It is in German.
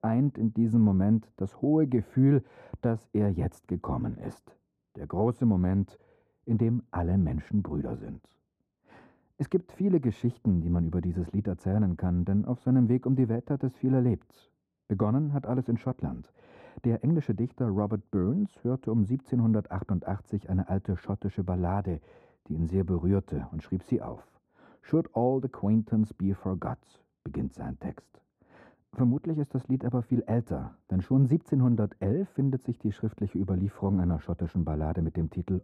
eint in diesem Moment das hohe Gefühl, dass er jetzt gekommen ist, der große Moment, in dem alle Menschen Brüder sind. Es gibt viele Geschichten, die man über dieses Lied erzählen kann, denn auf seinem Weg um die Welt hat es viel erlebt. Begonnen hat alles in Schottland. Der englische Dichter Robert Burns hörte um 1788 eine alte schottische Ballade, die ihn sehr berührte, und schrieb sie auf. Should all the acquaintance be forgot? beginnt sein Text. Vermutlich ist das Lied aber viel älter, denn schon 1711 findet sich die schriftliche Überlieferung einer schottischen Ballade mit dem Titel